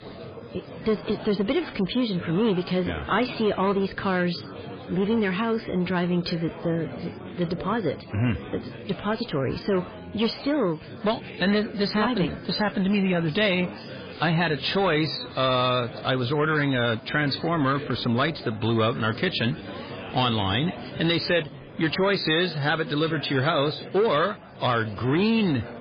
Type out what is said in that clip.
it, there's a bit of confusion for me because yeah. I see all these cars leaving their house and driving to the the the, the deposit mm-hmm. the, the depository. So you're still. Well, and th- this Driving. happened. This happened to me the other day. I had a choice. Uh, I was ordering a transformer for some lights that blew out in our kitchen online, and they said your choice is have it delivered to your house, or our green